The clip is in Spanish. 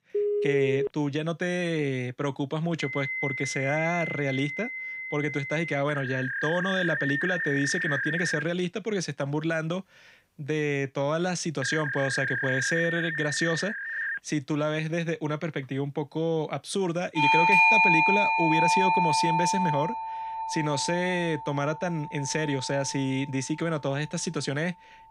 Que tú ya no te preocupas mucho, pues, porque sea realista, porque tú estás y que, ah, bueno, ya el tono de la película te dice que no tiene que ser realista porque se están burlando de toda la situación, pues, o sea, que puede ser graciosa si tú la ves desde una perspectiva un poco absurda. Y yo creo que esta película hubiera sido como 100 veces mejor si no se tomara tan en serio, o sea, si dice que, bueno, todas estas situaciones